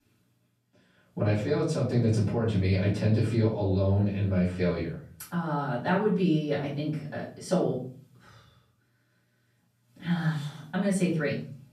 When I fail at something that's important to me, I tend to feel alone in my failure. Uh, that would be, I think, uh, so uh, I'm going to say three.